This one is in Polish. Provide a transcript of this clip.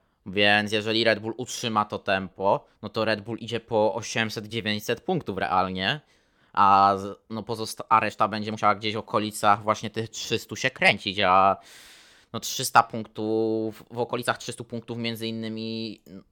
więc jeżeli Red Bull utrzyma to tempo, no to Red Bull idzie po 800-900 punktów realnie, a, no pozosta- a reszta będzie musiała gdzieś w okolicach właśnie tych 300 się kręcić. A no 300 punktów, w okolicach 300 punktów, między innymi,